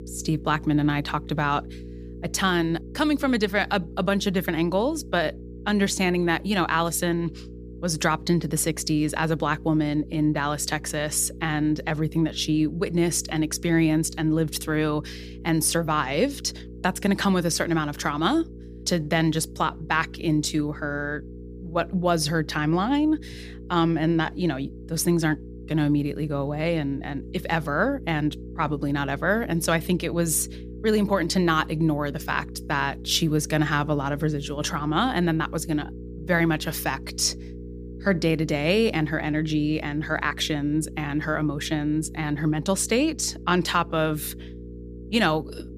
Steve Blackman and I talked about a ton coming from a different a, a bunch of different angles but understanding that, you know, Allison was dropped into the 60s as a black woman in Dallas, Texas and everything that she witnessed and experienced and lived through and survived, that's going to come with a certain amount of trauma to then just plop back into her what was her timeline um, and that, you know, those things aren't Gonna immediately go away and, and if ever, and probably not ever. And so I think it was really important to not ignore the fact that she was gonna have a lot of residual trauma. And then that was gonna very much affect her day-to-day and her energy and her actions and her emotions and her mental state, on top of you know,